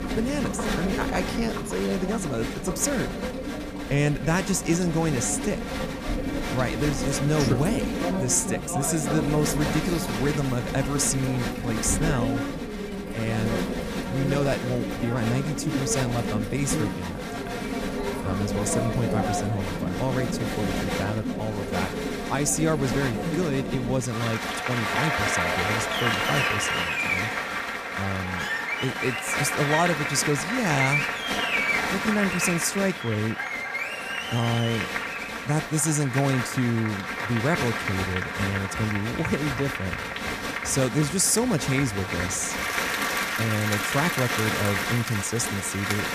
bananas i mean i, I can't say anything else about it it's absurd and that just isn't going to stick right there's just no True. way this sticks this is the most ridiculous rhythm i've ever seen blake snell and we know that won't be around 92% left on base rate in that time um, as well 7.5% homer five ball rate 243 Babip, all of that ICR was very good. It wasn't like twenty five percent good. It was thirty five percent that time. Um, it, it's just a lot of it just goes yeah, fifty nine percent strike rate. Uh, that this isn't going to be replicated and it's going to be way different. So there's just so much haze with this and a track record of inconsistency.